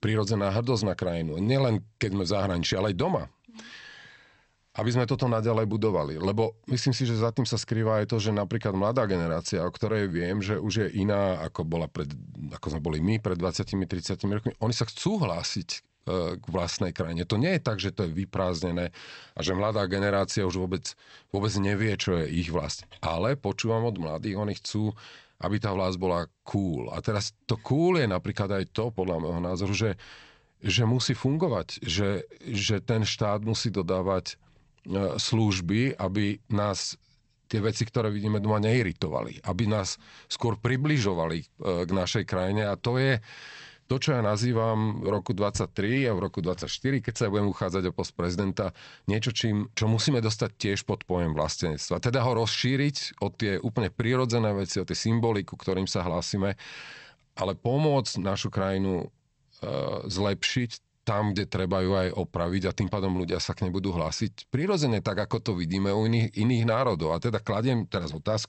prírodzená hrdosť na krajinu, nielen keď sme v zahraničí, ale aj doma aby sme toto naďalej budovali. Lebo myslím si, že za tým sa skrýva aj to, že napríklad mladá generácia, o ktorej viem, že už je iná, ako, bola pred, ako sme boli my pred 20-30 rokmi, oni sa chcú hlásiť k vlastnej krajine. To nie je tak, že to je vyprázdnené a že mladá generácia už vôbec, vôbec nevie, čo je ich vlast. Ale počúvam od mladých, oni chcú, aby tá vlast bola cool. A teraz to cool je napríklad aj to, podľa môjho názoru, že že musí fungovať, že, že ten štát musí dodávať služby, aby nás tie veci, ktoré vidíme doma, neiritovali. Aby nás skôr približovali k našej krajine a to je to, čo ja nazývam v roku 23 a v roku 24, keď sa ja budem uchádzať o post prezidenta, niečo, čím, čo musíme dostať tiež pod pojem Teda ho rozšíriť o tie úplne prirodzené veci, o tie symboliku, ktorým sa hlásime, ale pomôcť našu krajinu zlepšiť, tam, kde treba ju aj opraviť a tým pádom ľudia sa k nej budú hlásiť. Prirodzene, tak ako to vidíme u iných, iných národov. A teda kladiem teraz